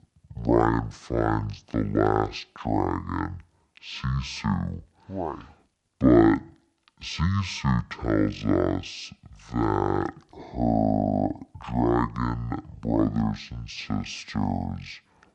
ryan finds the last dragon sisu right but Sisu tells us that her dragon brothers and sisters,